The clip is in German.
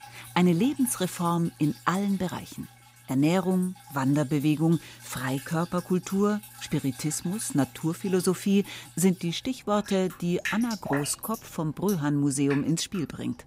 Eine Lebensreform in allen Bereichen. Ernährung, Wanderbewegung, Freikörperkultur, Spiritismus, Naturphilosophie sind die Stichworte, die Anna Großkopf vom Bröhan Museum ins Spiel bringt.